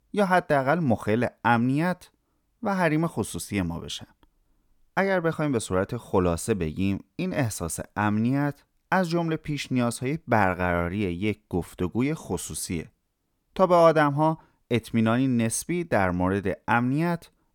یا حداقل مخل امنیت و حریم خصوصی ما بشن. اگر بخوایم به صورت خلاصه بگیم این احساس امنیت از جمله پیش نیازهای برقراری یک گفتگوی خصوصیه تا به آدم اطمینانی نسبی در مورد امنیت